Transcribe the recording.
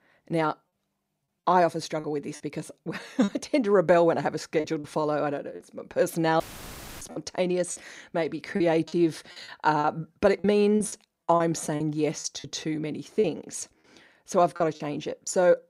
Now. I often struggle with this because I tend to rebel when I have a schedule to follow. I don't know, it's my personality. spontaneous, maybe creative, uh, but it means I'm saying yes to too many things. So I've got to change it. So